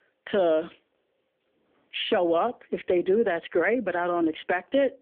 to Show up. If they do, that's great, but I don't expect it.